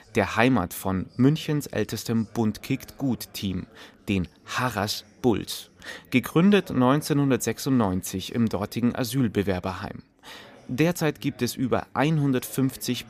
der heimat von münchens ältestem kickt gut team den harras Bulls. Gegründet 1996 im dortigen Asylbewerberheim. Derzeit gibt es über 150